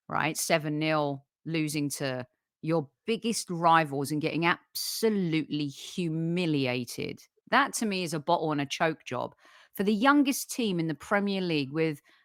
right seven nil losing to your biggest rivals and getting absolutely humiliated that to me is a bottle and a choke job for the youngest team in the premier league with